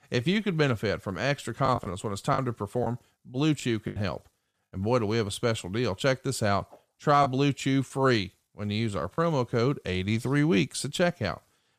If you could benefit from extra confidence when it's time to perform, Blue Chew can help. And boy, do we have a special deal. Check this out. Try Blue Chew free when you use our promo code 83Weeks at checkout.